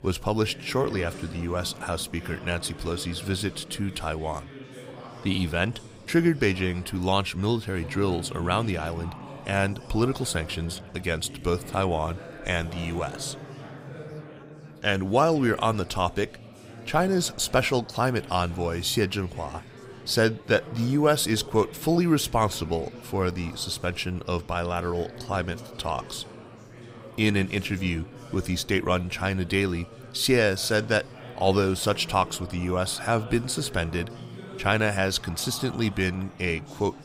was published shortly after the U.S. House Speaker Nancy Pelosi's visit to Taiwan. The event triggered Beijing to launch military drills around the island and political sanctions against both Taiwan and the U.S. And while we're on the topic, China's special climate envoy, Xie Zhenhua, said that the U.S. is, quote, fully responsible for the suspension of bilateral climate talks. In an interview with the state run China Daily, Xie said that, although such talks with the U.S. have been suspended, China has consistently been a, quote,